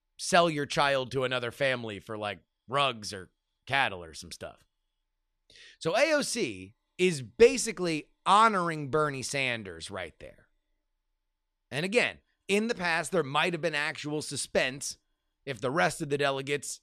sell your child to another family for like rugs or cattle or some stuff. So AOC is basically honoring Bernie Sanders right there. And again, in the past, there might have been actual suspense if the rest of the delegates.